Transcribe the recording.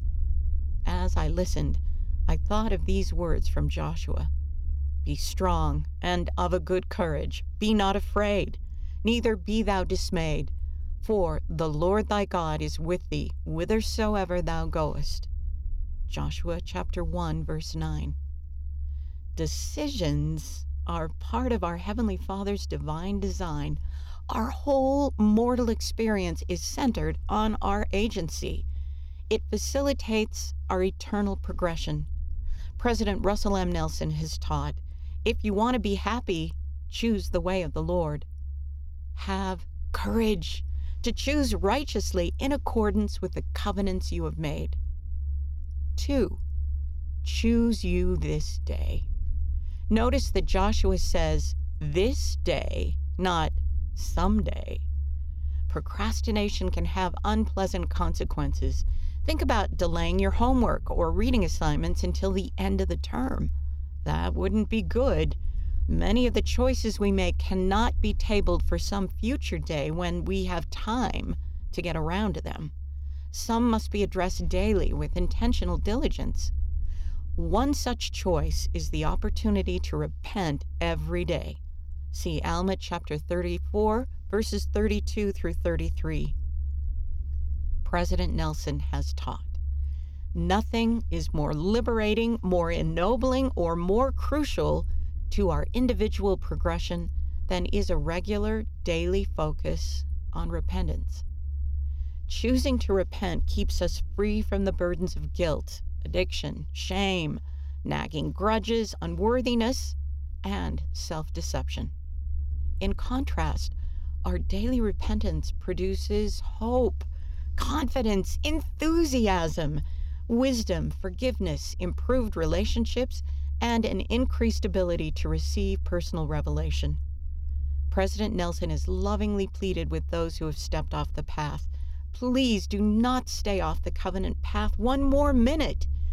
as i listened i thought of these words from joshua be strong and of a good courage be not afraid neither be thou dismayed for the lord thy god is with thee whithersoever thou goest joshua chapter 1 verse 9 decisions are part of our Heavenly Father's divine design, our whole mortal experience is centered on our agency. It facilitates our eternal progression. President Russell M. Nelson has taught if you want to be happy, choose the way of the Lord. Have courage to choose righteously in accordance with the covenants you have made. Two, choose you this day notice that joshua says this day not some day procrastination can have unpleasant consequences think about delaying your homework or reading assignments until the end of the term that wouldn't be good many of the choices we make cannot be tabled for some future day when we have time to get around to them some must be addressed daily with intentional diligence one such choice is the opportunity to repent every day. See Alma chapter 34, verses 32 through 33. President Nelson has taught Nothing is more liberating, more ennobling, or more crucial to our individual progression than is a regular daily focus on repentance. Choosing to repent keeps us free from the burdens of guilt. Addiction, shame, nagging grudges, unworthiness, and self deception. In contrast, our daily repentance produces hope, confidence, enthusiasm, wisdom, forgiveness, improved relationships, and an increased ability to receive personal revelation. President Nelson has lovingly pleaded with those who have stepped off the path. Please do not stay off the covenant path one more minute.